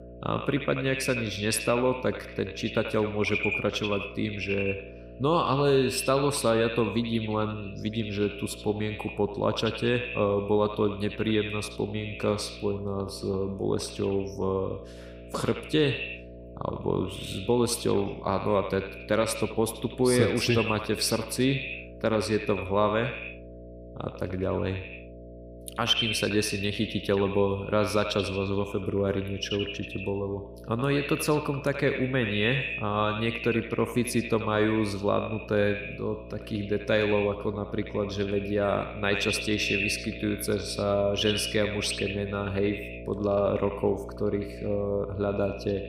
A prípadne ak sa nič nestalo, tak ten čitateľ môže pokračovať tým, že No ale stalo sa, ja to vidím len, vidím, že tú spomienku potlačate. Bola to nepríjemná spomienka spojená s bolesťou v, v chrbte alebo s bolesťou, áno a te, teraz to postupuje, už to máte v srdci, teraz je to v hlave a tak ďalej. Až kým sa desi nechytíte, lebo raz za čas vás vo februári niečo určite bolelo. Áno, je to celkom také umenie a niektorí profíci to majú zvládnuté do takých detailov, ako napríklad, že vedia najčastejšie vyskytujúce sa ženské a mužské mená, hej, podľa rokov, v ktorých e, hľadáte.